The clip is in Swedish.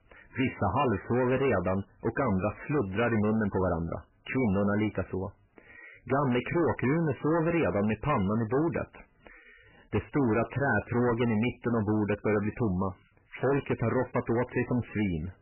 Vissa halvsover redan och andra sluddrar i munnen på varandra. Kvinnorna lika så. Gamle Kråkrune sover redan med pannan i bordet. Det stora trätrågen i mitten av bordet börjar bli tomma. Folket har roffat åt sig som svin.